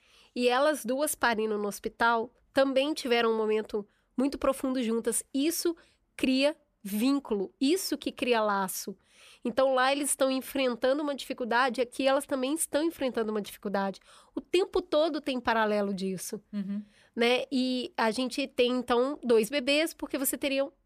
E elas duas parindo no hospital também tiveram um momento muito profundo juntas. Isso cria vínculo isso que cria laço então lá eles estão enfrentando uma dificuldade aqui elas também estão enfrentando uma dificuldade o tempo todo tem paralelo disso uhum. né e a gente tem então dois bebês porque você teria